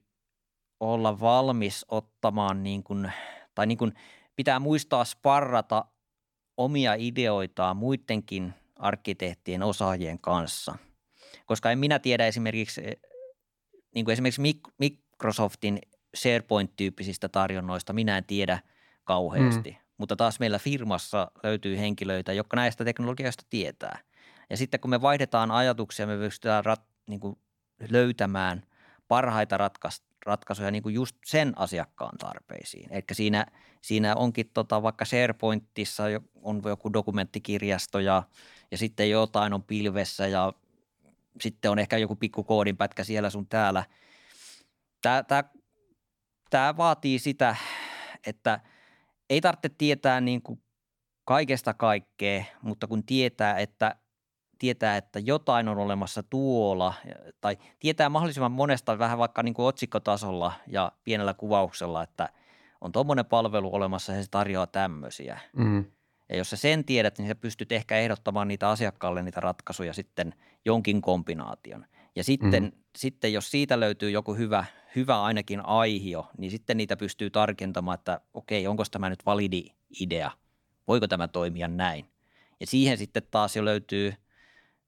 olla valmis ottamaan, niin kuin, tai niin kuin pitää muistaa sparrata omia ideoitaan muidenkin arkkitehtien osaajien kanssa. Koska en minä tiedä esimerkiksi niin kuin esimerkiksi Mik- Microsoftin SharePoint-tyyppisistä tarjonnoista, minä en tiedä kauheasti. Mm. Mutta taas meillä firmassa löytyy henkilöitä, jotka näistä teknologioista tietää. Ja sitten kun me vaihdetaan ajatuksia, me pystytään rat- – niin löytämään parhaita ratkaisuja niin kuin just sen asiakkaan tarpeisiin. Eli siinä, siinä onkin tota, vaikka SharePointissa on joku dokumenttikirjasto ja, ja sitten jotain on pilvessä ja sitten on ehkä joku pikku pätkä siellä sun täällä. Tämä tää, tää, vaatii sitä, että ei tarvitse tietää niin kuin kaikesta kaikkea, mutta kun tietää, että tietää, että jotain on olemassa tuolla, tai tietää mahdollisimman monesta vähän vaikka niin kuin otsikkotasolla ja pienellä kuvauksella, että on tuommoinen palvelu olemassa ja se tarjoaa tämmöisiä. Mm-hmm. Ja jos sä sen tiedät, niin sä pystyt ehkä ehdottamaan niitä asiakkaalle niitä ratkaisuja sitten jonkin kombinaation. Ja sitten, mm-hmm. sitten jos siitä löytyy joku hyvä, hyvä ainakin aihe, niin sitten niitä pystyy tarkentamaan, että okei, okay, onko tämä nyt validi idea, voiko tämä toimia näin. Ja siihen sitten taas jo löytyy